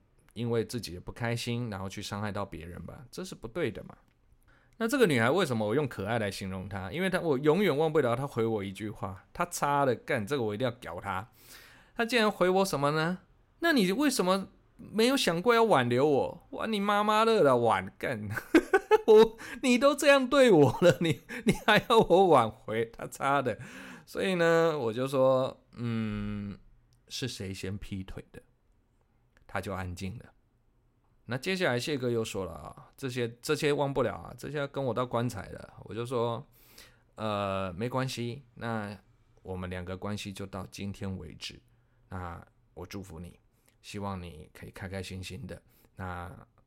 因为自己的不开心，然后去伤害到别人吧？这是不对的嘛？那这个女孩为什么我用可爱来形容她？因为她我永远忘不了她回我一句话，她擦的干，这个我一定要屌她。她竟然回我什么呢？那你为什么没有想过要挽留我？玩你妈妈乐了，挽干。我，你都这样对我了，你你还要我挽回？他擦的，所以呢，我就说，嗯，是谁先劈腿的？他就安静了。那接下来谢哥又说了啊、哦，这些这些忘不了啊，这些要跟我到棺材了。我就说，呃，没关系，那我们两个关系就到今天为止。那我祝福你，希望你可以开开心心的。那